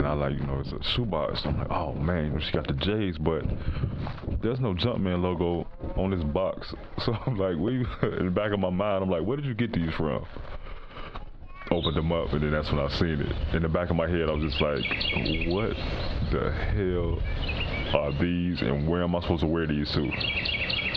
I like, you know, it's a shoe box. I'm like, oh man, you know, she got the J's, but there's no Jumpman logo on this box. So I'm like, in the back of my mind, I'm like, where did you get these from? Opened them up and then that's when I seen it. In the back of my head, I was just like, What the hell are these and where am I supposed to wear these to?